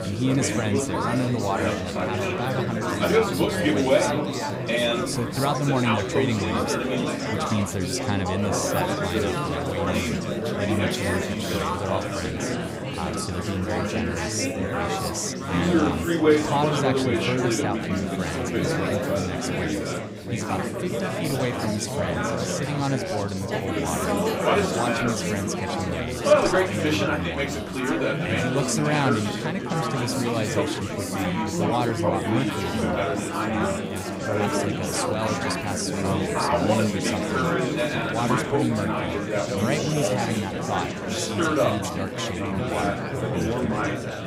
And he and his friends, they run into the water and they paddle about 100 feet out into the waves. So throughout the morning, they're trading waves, which means they're just kind of in this set lineup and they're waiting and letting each of them catch a wave. They're all friends. Um, so they're being very generous and gracious. And um, Todd was actually furthest out from the friends and he's waiting for the next waves. He's about 50 feet away from his friends. He's sitting on his board in the cold water and he's watching his friends catching waves, just having a really good morning. And he looks around, and he kind of comes to this realization quickly that the water's a lot murkier than normal. Um, it was perhaps like a swell had just passed through or some wind or something, but the water's pretty murky. And right when he's having that thought, he sees a huge dark shape in the water quickly moving toward him.